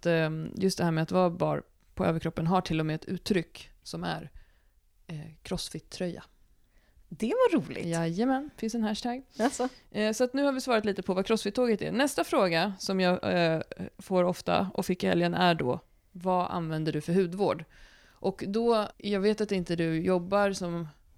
eh, just det här med att vara bar på överkroppen har till och med ett uttryck som är Crossfit-tröja. Det var roligt. Ja, jajamän, det finns en hashtag. Eh, så att nu har vi svarat lite på vad Crossfit-tåget är. Nästa fråga som jag eh, får ofta och fick i är då vad använder du för hudvård? Och då, jag vet att inte du jobbar som